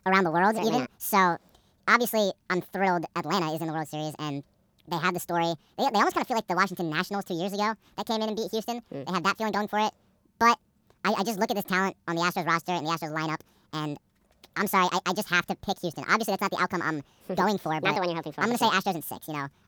around the world Certainly even not. so obviously i'm thrilled atlanta is in the world series and they have the story they they almost kind of feel like the washington nationals 2 years ago that came in and beat houston hmm. they have that feeling going for it but i i just look at this talent on the astros roster and the astros lineup and I'm sorry, I, I just have to pick Houston. Obviously, that's not the outcome I'm going for. not but the one you're hoping for. I'm going to sure. say Astros in six, you know.